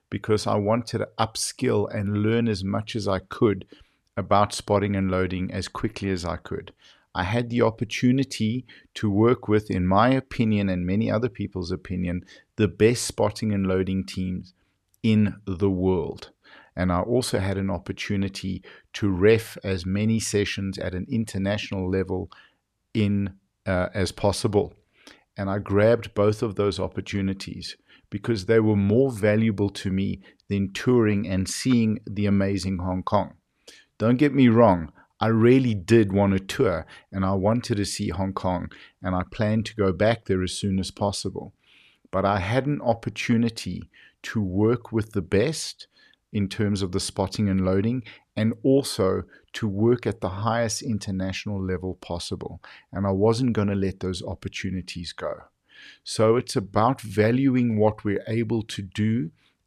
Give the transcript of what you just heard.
because I wanted to upskill and learn as much as I could about spotting and loading as quickly as I could. I had the opportunity to work with in my opinion and many other people's opinion the best spotting and loading teams in the world and I also had an opportunity to ref as many sessions at an international level in uh, as possible and I grabbed both of those opportunities because they were more valuable to me than touring and seeing the amazing hong kong don't get me wrong i really did want a tour and i wanted to see hong kong and i planned to go back there as soon as possible but i had an opportunity to work with the best in terms of the spotting and loading and also to work at the highest international level possible and i wasn't going to let those opportunities go so it's about valuing what we're able to do